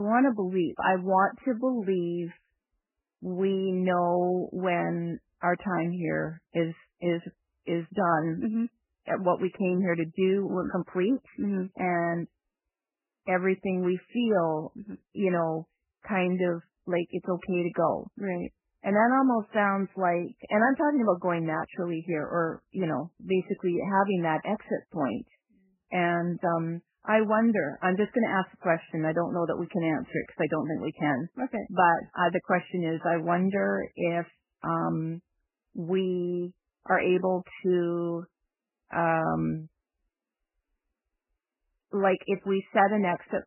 want to believe. I want to believe we know when our time here is is is done. Mm-hmm. what we came here to do, we're complete, mm-hmm. and everything we feel, mm-hmm. you know, kind of like it's okay to go right. And that almost sounds like, and I'm talking about going naturally here, or you know, basically having that exit point. And um, I wonder, I'm just going to ask the question. I don't know that we can answer it because I don't think we can. Okay. But uh, the question is I wonder if um, we are able to, um, like, if we set an exit